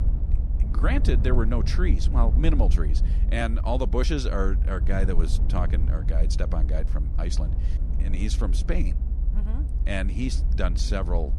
granted, there were no trees, well, minimal trees. and all the bushes are our guy that was talking, our guide, step on guide from iceland. and he's from spain. Mm-hmm. and he's done several